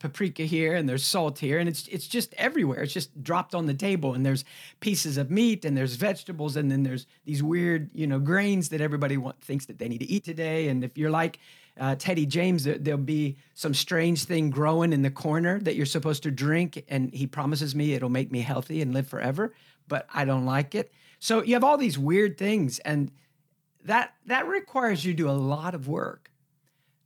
here and there's salt here and it's it's just everywhere it's just dropped on the table and there's pieces of meat and there's vegetables and then there's these weird you know grains that everybody want, thinks that they need to eat today and if you're like uh, Teddy James, there'll be some strange thing growing in the corner that you're supposed to drink, and he promises me it'll make me healthy and live forever, but I don't like it. So you have all these weird things, and that that requires you to do a lot of work.